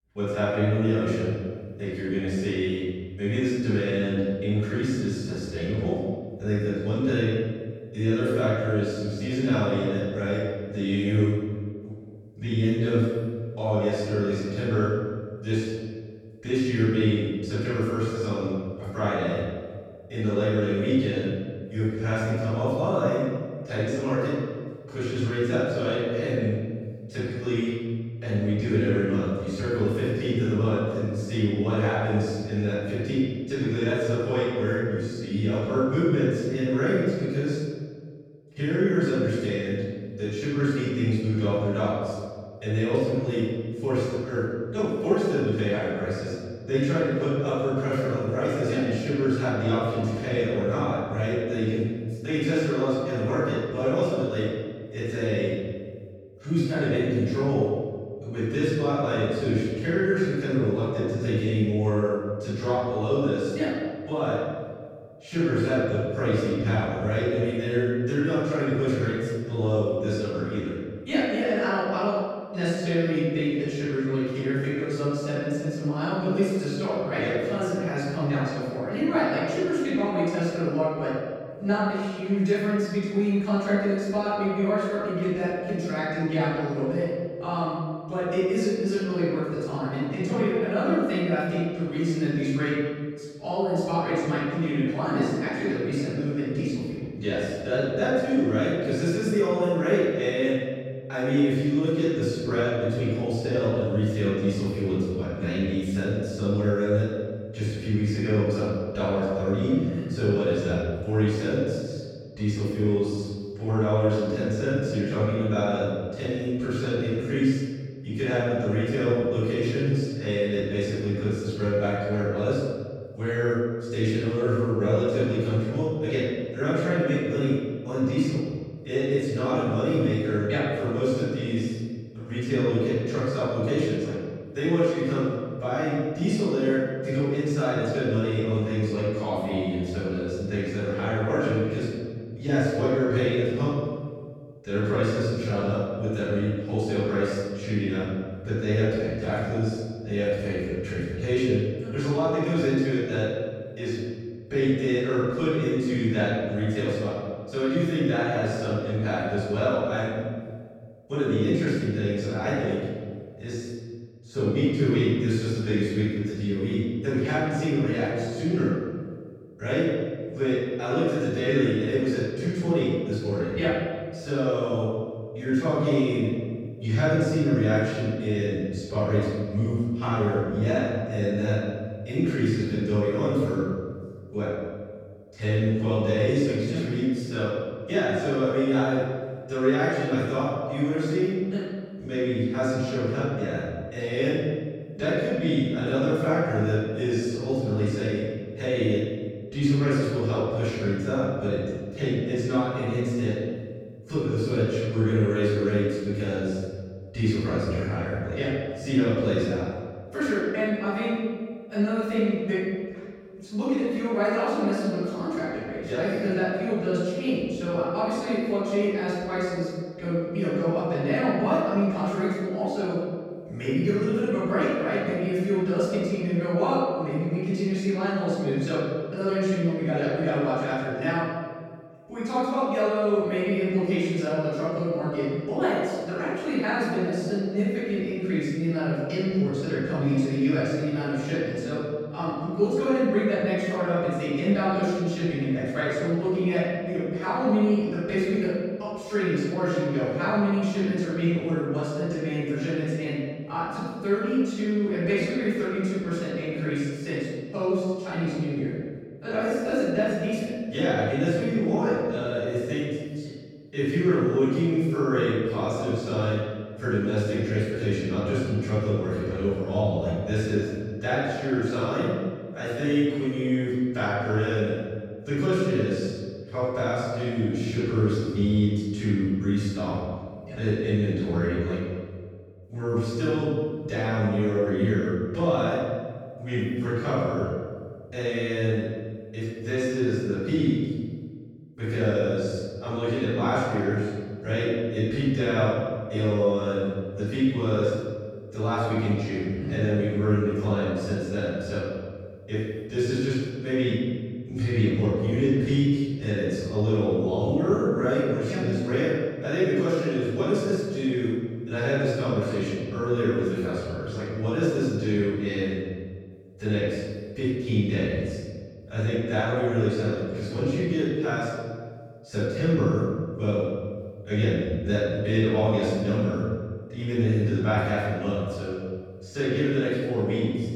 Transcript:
what's happening on the ocean. I think you're gonna see maybe this demand increase is sustainable. I think that's one thing. The other factor is some seasonality in it, right? The you, the end of August, early September, this this year being September 1st is on a Friday into Labor Day weekend, you have capacity to come offline, tightens the market, pushes rates up. So I and typically and we do it every month you circle the 15th of the month and see what happens in that 15th typically that's the point where you see upward movements in rates because carriers understand that shippers need things moved off their docks and they ultimately force the, or don't force them to pay higher prices they try to put upward pressure on the prices yeah. and shippers have the option to pay it or not right they can they can test their loss in the market but ultimately it's a Who's kind of in control with this flatline? So carriers are kind of reluctant to take any more to drop below this. Yeah, but shippers have the pricing power, right? I mean, they're they're not trying to push rates below this number either. Yeah, yeah, and I don't I don't necessarily think that shippers really care if it goes up seven cents a mile, but at least it's a start, right? Yep. Because it has come down so far. And you're right; like shippers could probably test their luck, but. Not a huge difference between contracted and spot. I mean, we are starting to get that contracting gap a little bit, um, but is it, is it really worth the time? And, and Tony, another thing that I think the reason that these rates, all in spot rates, might continue to climb is actually the recent move in diesel fuel. Yes, that that too, right? Because this is the all in rate, and I mean, if you look at the spread between wholesale and retail diesel fuel, it's what ninety cents somewhere around that. Just a few weeks ago, it was a dollar thirty. So what is that? Forty cents, diesel fuels four dollars and ten cents. So you're talking about a ten percent increase. You could have at the retail locations, and it basically puts the spread back to where it was, where station owners were relatively comfortable. Again, they're not trying to make money on diesel. It, it's not a money maker yep. for most of these retail loca- truck stop locations. Like. They want you to come buy diesel there to go inside and spend money on things like coffee and sodas and things that are higher margin. Because, yes, what you're paying at the pump, their prices have shot up with that re- wholesale price shooting up, but they have to pay taxes. They have to pay for the transportation. Yeah. There's a lot that goes into it that is baked in or put into that retail spot. So, I do think that has some impact as well. I'm one of the interesting things that I think is. So week to week, this was the biggest week with the DOE that we haven't seen it react sooner, right? But I looked at the daily and it was at 220 this morning. Yep. Yeah. So you're talking, you haven't seen a reaction in spot rates move higher yet. And that increase has been going on for what? 10, 12 days, think, two yeah. weeks. So yeah. So I mean, I the reaction I thought you would have seen yeah. maybe hasn't shown up yet. And that could be another factor that is ultimately saying, "Hey, it, diesel prices will help push rates up, but it take it's not an instant flip of the switch. We're going to raise our rates because diesel prices are higher." Like, yep, see how it plays out for sure. And I think another thing that looking at fuel right that also messes with contracted rates, yes. right? Because that fuel does change. So obviously, it fluctuates as prices go, you know, go up and down. But I mean, contract rates will also. Maybe get a little bit of a break, right? Maybe if fuel does continue to go up, maybe we continue to see line hauls move. So another interesting one we got to we got to watch after. Now we talked about yellow, maybe the implications that on the truckload market, but there actually has been a significant increase in the amount of imports that are coming into the U.S. The amount of shipments. So um, let's go ahead and bring that next chart up. It's the inbound ocean shipping index, right? So we're looking at you know how many the basically the upstream as far as you can go, how many shipments are being ordered, what's the demand for shipments, and uh, it's a thirty-two and basically a thirty-two percent increase since post Chinese New Year. Uh, that's a, that's a decent. Yeah, I mean that's what you want. Uh I think if you were looking for a positive sign for domestic transportation, not just in the truckload market but overall, like this is that's your sign. I think when you factor in, the question is how fast do shippers need to restock yep. the inventory, like. We're still down year over year, but we've recovered. And if this is the peak, because I'm looking at last year's, right? It peaked out on the peak was the last week in June. Yeah. And then we've run decline since then. So if this is just maybe maybe a more muted peak and it's a little longer, right? We're yeah. seeing this ramp. I think the question is, what does this do? And I had this conversation earlier with the customers. Like, what does this do in the next 15 days? I think that'll be really telling because once you get past September, well, again, that bid August number, even into the back half of the month. So, say, give it the next four weeks.